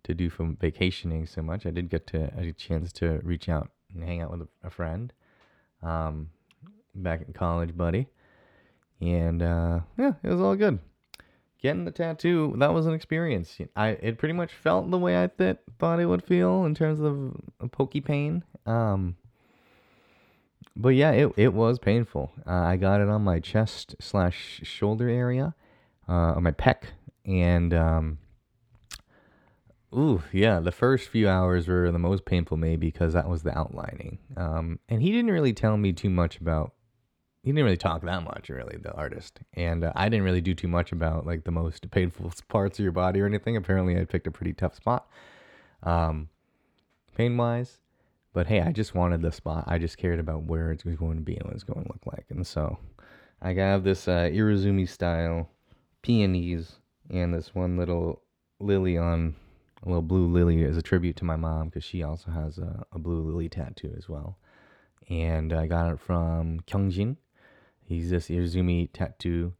to do from vacationing so much. I did get to I a chance to reach out and hang out with a friend. Um, Back in college, buddy, and uh, yeah, it was all good. Getting the tattoo—that was an experience. I it pretty much felt the way I th- thought it would feel in terms of a pokey pain. Um, but yeah, it it was painful. Uh, I got it on my chest slash shoulder area, uh, on my pec, and um, ooh, yeah, the first few hours were the most painful, maybe because that was the outlining, um, and he didn't really tell me too much about. He didn't really talk that much, really, the artist, and uh, I didn't really do too much about like the most painful parts of your body or anything. Apparently, I picked a pretty tough spot, um, pain wise. But hey, I just wanted the spot. I just cared about where it was going to be and what it's going to look like. And so, like, I got this uh, Irozumi style peonies and this one little lily on a little blue lily as a tribute to my mom because she also has a, a blue lily tattoo as well. And I got it from Kyungjin. He's this IzuMi